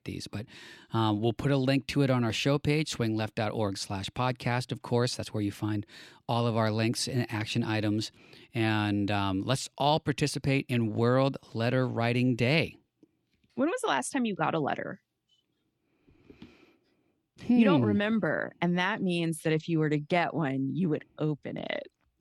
these. but um, we'll put a link to it on our show page, swingleft.org slash podcast, of course. that's where you find all of our links and action items. and um, let's all participate in world letter writing day. when was the last time you got a letter? Hmm. you don't remember and that means that if you were to get one you would open it